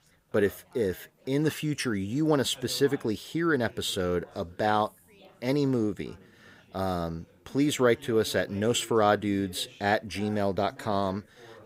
but if if in the future, you want to specifically hear an episode about any movie, um, please write to us at Nosferadudes at gmail.com